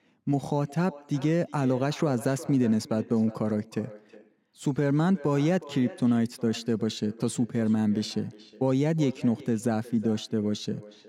مخاطب دیگه علاقش رو از دست میده نسبت به اون کاراکتر سوپرمن باید کریپتونایت داشته باشه تا سوپرمن بشه باید یک نقطه ضعفی داشته باشه